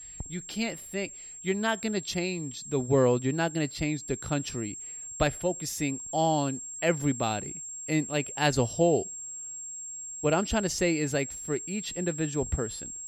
you can't think you're not going to change the world, you're not going to change the country by focusing on everybody and like as a whole. what I'm trying to say is like for each individual person,